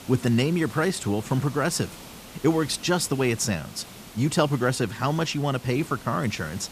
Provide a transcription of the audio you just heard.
with the Name Your Price tool from Progressive. It works just the way it sounds. You tell Progressive how much you want to pay for car insurance,